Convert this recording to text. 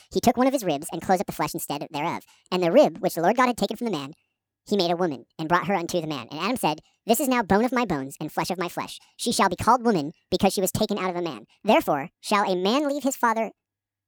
he took one of his ribs and closed up the flesh instead thereof and the rib which the lord god had taken from the man he made a woman and brought her unto the man and adam said this is now bone of my bones and flesh of my flesh she shall be called woman because she was taken out of a man therefore shall a man leave his father